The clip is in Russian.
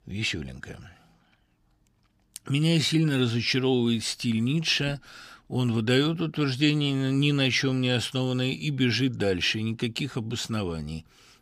веселенькая. Меня сильно разочаровывает стиль Ницше. Он выдает утверждение, ни на чем не основанное, и бежит дальше. Никаких обоснований.